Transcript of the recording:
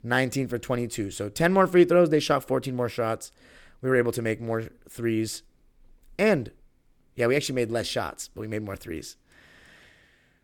19 for 22. So 10 more free throws. They shot 14 more shots. We were able to make more threes. And yeah, we actually made less shots, but we made more threes.